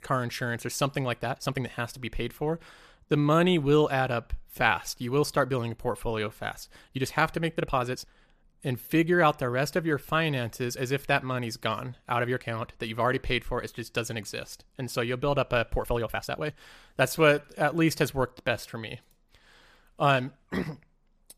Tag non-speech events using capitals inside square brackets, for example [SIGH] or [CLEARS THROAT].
car insurance or something like that, something that has to be paid for, the money will add up fast. You will start building a portfolio fast. You just have to make the deposits and figure out the rest of your finances as if that money's gone out of your account that you've already paid for. It just doesn't exist, and so you'll build up a portfolio fast that way. That's what at least has worked best for me. Um. [CLEARS THROAT]